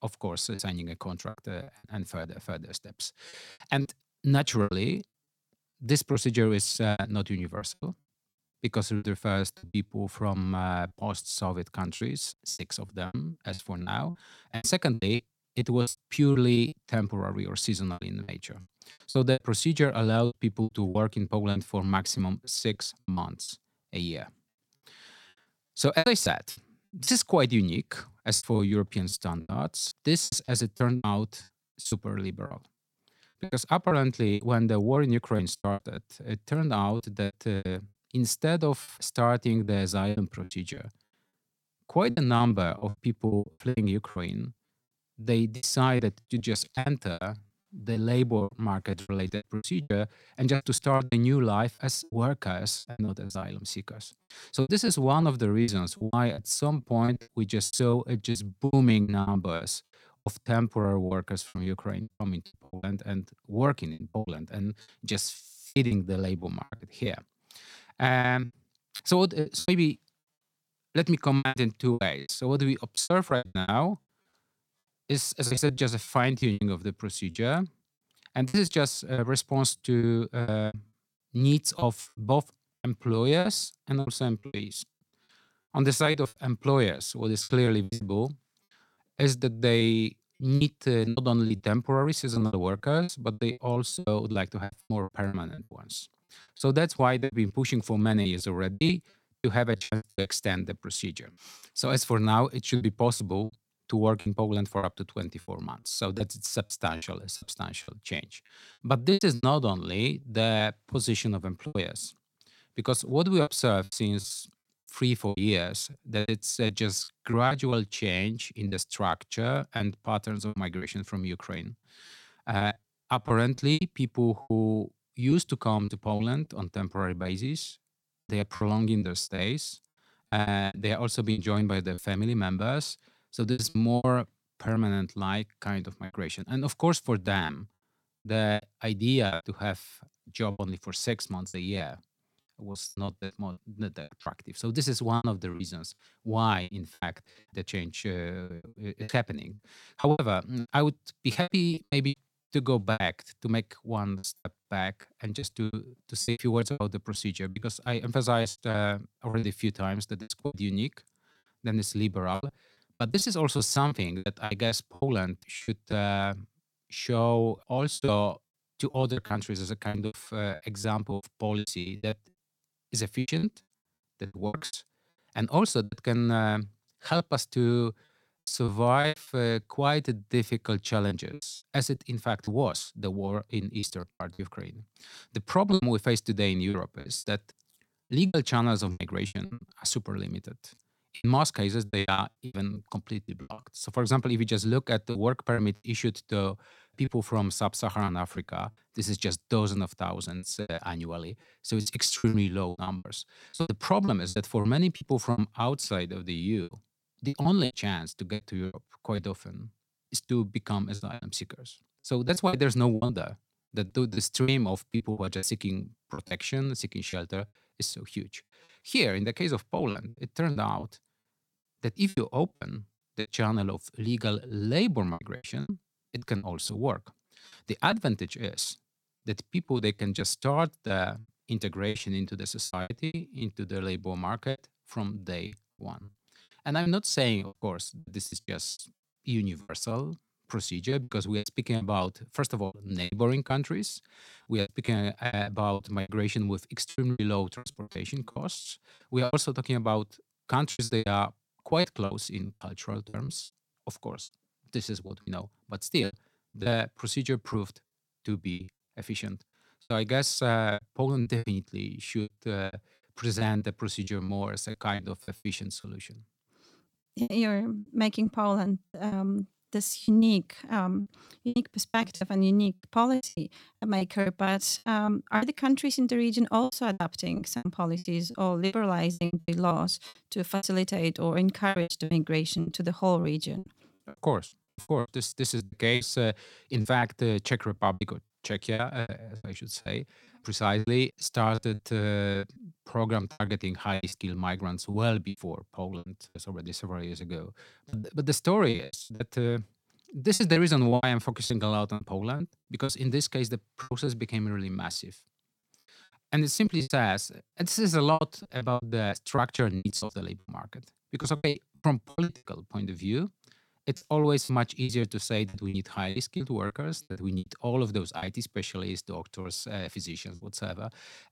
of course uh, signing a contract uh, and, and further further steps. And naturally. This procedure is uh, not universal because it refers to people from uh, post Soviet countries, six of them, as for now. And secondly, it was purely temporary or seasonal in nature. So the procedure allowed people to work in Poland for maximum six months a year. So, as I said, this is quite unique as for European standards. This is, as it turned out, super liberal. Because apparently, when the war in Ukraine started, it turned out that uh, instead of starting the asylum procedure, quite a number of people fleeing Ukraine they decided to just enter the labor market-related procedure and just to start a new life as workers and not asylum seekers. So this is one of the reasons why at some point we just saw just booming numbers. Of temporary workers from Ukraine coming to Poland and working in Poland and just feeding the labor market here. Uh, so, uh, so maybe let me comment in two ways. So, what do we observe right now is, as I said, just a fine tuning of the procedure, and this is just a response to uh, needs of both employers and also employees. On the side of employers, what is clearly visible. Is that they need uh, not only temporary seasonal workers, but they also would like to have more permanent ones. So that's why they've been pushing for many years already to have a chance to extend the procedure. So, as for now, it should be possible to work in Poland for up to 24 months. So that's substantial, a substantial change. But this is not only the position of employers, because what we observe since Three four years that it's a just gradual change in the structure and patterns of migration from Ukraine. Uh, apparently, people who used to come to Poland on temporary basis, they are prolonging their stays. Uh, they are also being joined by their family members. So this more permanent-like kind of migration. And of course, for them, the idea to have job only for six months a year. Was not that more, not that attractive. So, this is one of the reasons why, in fact, the change uh, is happening. However, I would be happy maybe to go back, to make one step back, and just to, to say a few words about the procedure, because I emphasized uh, already a few times that it's quite unique, then it's liberal. But this is also something that I guess Poland should uh, show also to other countries as a kind of uh, example of policy that. Is efficient, that works, and also that can uh, help us to survive uh, quite difficult challenges, as it in fact was the war in Eastern Part of Ukraine. The problem we face today in Europe is that legal channels of migration are super limited. In most cases, they are even completely blocked. So, for example, if you just look at the work permits issued to people from sub Saharan Africa, this is just dozens of thousands uh, annually. So, it's extremely low numbers. So, the problem is that for many people from outside of the EU, the only chance to get to Europe quite often is to become asylum seekers. So, that's why there's no wonder that the stream of people who are just seeking protection, seeking shelter, is so huge. Here in the case of Poland, it turned out that if you open the channel of legal labor migration, it can also work. The advantage is that people they can just start the integration into the society, into the labor market from day 1. And I'm not saying, of course, that this is just universal procedure because we are speaking about first of all neighboring countries we are speaking uh, about migration with extremely low transportation costs we are also talking about countries they are quite close in cultural terms of course this is what we know but still the procedure proved to be efficient so i guess uh, poland definitely should uh, present the procedure more as a kind of efficient solution you're making poland um this unique um, unique perspective and unique policy maker, but um, are the countries in the region also adopting some policies or liberalizing the laws to facilitate or encourage the migration to the whole region? Of course, of course. This this is the case. Uh, in fact, the uh, Czech Republic... Czechia, uh, as I should say, precisely started uh, program targeting highly skilled migrants well before Poland, uh, already several years ago. But th- but the story is that uh, this is the reason why I'm focusing a lot on Poland, because in this case the process became really massive, and it simply says, and this is a lot about the structure needs of the labor market, because okay, from political point of view it's always much easier to say that we need highly skilled workers that we need all of those it specialists doctors uh, physicians whatsoever